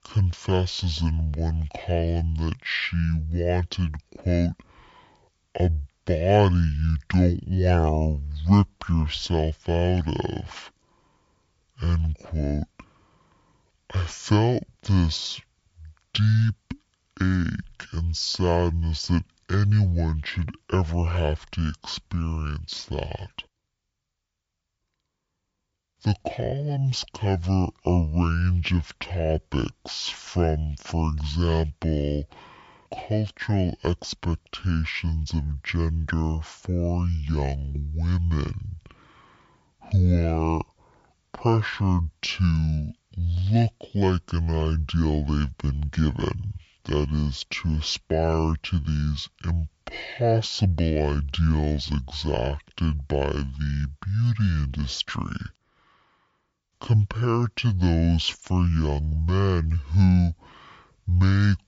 confesses in one column that she wanted, quote, a body you don't want to rip yourself out of, end quote, I felt this deep ache and sadness that anyone should ever have to experience that. The columns cover a range of topics from, for example, cultural expectations of gender for young women who are pressured to look like an ideal they've been given, that is, to aspire to these impossible ideals exacted by the beauty industry, compared to those for young men who may,